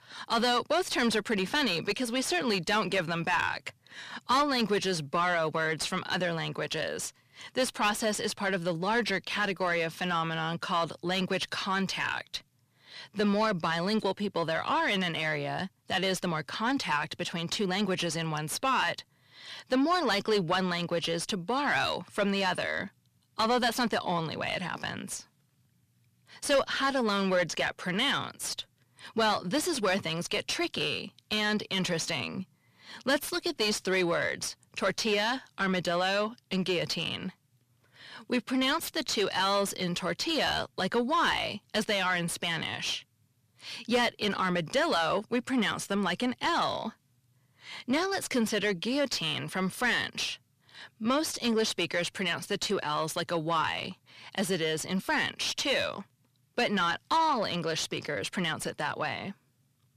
although both terms are pretty funny because we certainly don't give them back. All languages borrow words from other languages. This process is part of the larger category of phenomenon called language contact. The more bilingual people there are in an area, that is, the more contact between two languages in one spot. The more likely one language is to borrow from the other, although that's not the only way it happens. So, how do loanwords get pronounced? Well, this is where things get tricky and interesting. Let's look at these three words tortilla, armadillo, and guillotine. We pronounce the two L's in tortilla like a Y, as they are in Spanish. Yet in armadillo, we pronounce them like an L. Now let's consider guillotine from French. Most English speakers pronounce the two L's like a Y, as it is in French, too, but not all English speakers pronounce it that way.